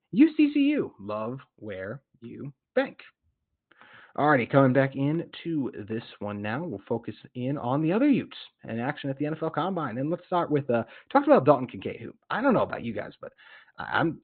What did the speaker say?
UCCU, love where you bank. All righty, coming back into this one now. We'll focus in on the other Utes and action at the NFL Combine. And let's start with uh talked about Dalton Kincaid. Who I don't know about you guys, but I'm